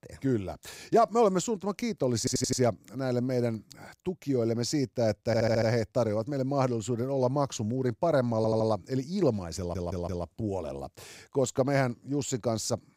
Kyllä. Ja me olemme suuntamme kiitollisia näille meidän tukijoillemme siitä, että he tarjoavat meille mahdollisuuden olla maksumuurin paremmalla, eli ilmaisella puolella, koska mehän Jussin kanssa...